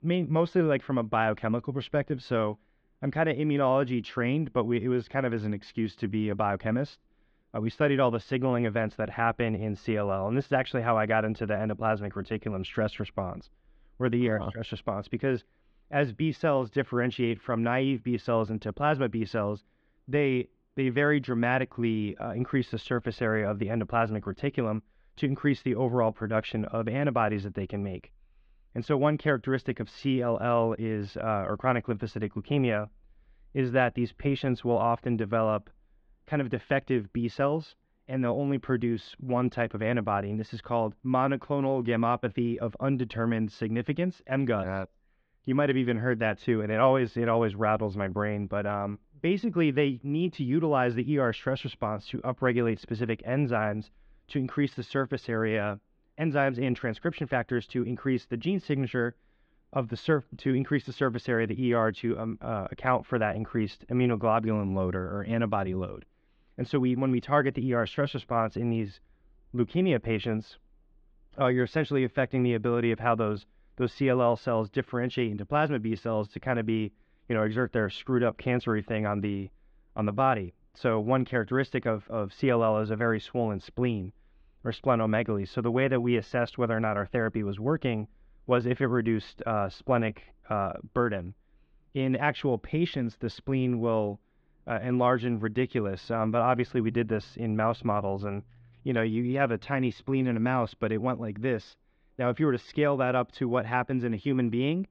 me, mostly like from a biochemical perspective, so I'm kind of immunology trained, but we, it was kind of as an excuse to be a biochemist. Uh, we studied all the signaling events that happen in CLL, and this is actually how I got into the endoplasmic reticulum stress response, or the ER wow. stress response, because as B cells differentiate from naive B cells into plasma B cells, they they very dramatically uh, increase the surface area of the endoplasmic reticulum to increase the overall production of antibodies that they can make. And so one characteristic of CLL is, uh, or chronic lymphocytic leukemia, is that these patients will often develop kind of defective B cells, and they'll only produce one type of antibody. And this is called monoclonal gammopathy of undetermined significance, MGUS. Yeah. You might have even heard that too, and it always, it always rattles my brain. But um, basically, they need to utilize the ER stress response to upregulate specific enzymes to increase the surface area. Enzymes and transcription factors to increase the gene signature of the surf, to increase the surface area of the ER to um, uh, account for that increased immunoglobulin load or, or antibody load, and so we, when we target the ER stress response in these leukemia patients, uh, you're essentially affecting the ability of how those those CLL cells differentiate into plasma B cells to kind of be you know exert their screwed up cancery thing on the on the body. So one characteristic of of CLL is a very swollen spleen. Or splenomegaly. So the way that we assessed whether or not our therapy was working was if it reduced uh, splenic uh, burden. In actual patients, the spleen will uh, enlarge in ridiculous. Um, but obviously, we did this in mouse models, and you know, you, you have a tiny spleen in a mouse, but it went like this. Now, if you were to scale that up to what happens in a human being,